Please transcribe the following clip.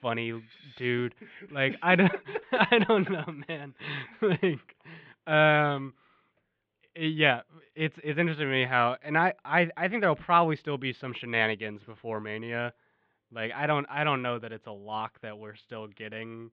dude. Like I don't, I don't know, man. Like um it, yeah, it's it's interesting to me how and I, I I think there'll probably still be some shenanigans before Mania. Like I don't I don't know that it's a lock that we're still getting